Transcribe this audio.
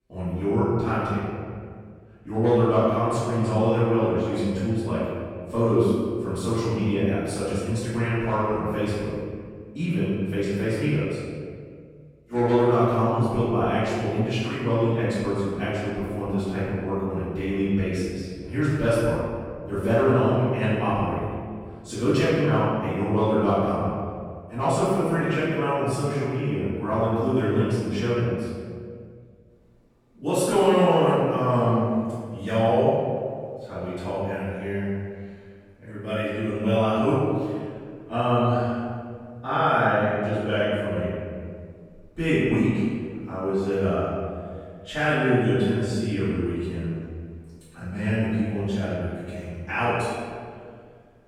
on your timetable. Yourwelder.com screens all of their welders using tools like photos from social media apps such as Instagram, Parlor and Facebook, even face-to-face meetups. Yourwelder.com was built by actual industry welding experts who actually perform this type of work on a daily basis. And here's the best part: they're veteran-owned and operated. So go check them out at yourwelder.com, and also feel free to check them out on social media, where I'll include their links in the show notes. What's going on, um, y'all? That's how we talk down here. Everybody's doing well, I hope. Um, I am just back from a Big week. I was at uh, Chattanooga, Tennessee over the weekend. And Man, the people in Chattanooga came out.